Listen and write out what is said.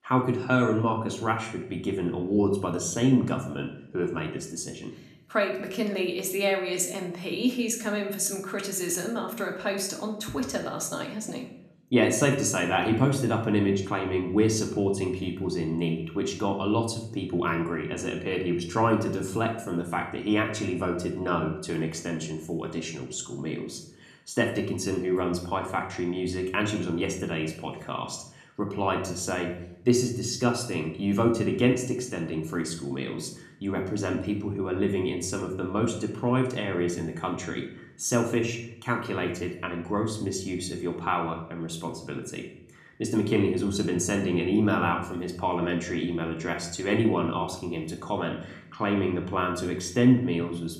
how could her and Marcus Rashford be given awards by the same government who have made this decision? Craig McKinley is the area's MP. He's come in for some criticism after a post on Twitter last night, hasn't he? Yeah, it's safe to say that he posted up an image claiming we're supporting pupils in need, which got a lot of people angry as it appeared he was trying to deflect from the fact that he actually voted no to an extension for additional school meals. Steph Dickinson, who runs Pie Factory Music, and she was on yesterday's podcast, replied to say, this is disgusting. You voted against extending free school meals. You represent people who are living in some of the most deprived areas in the country. Selfish, calculated, and a gross misuse of your power and responsibility. Mr. McKinley has also been sending an email out from his parliamentary email address to anyone asking him to comment, claiming the plan to extend meals was